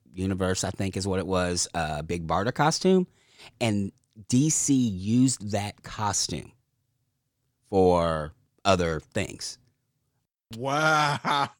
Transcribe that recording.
universe i think is what it was a uh, big barter costume and dc used that costume for other things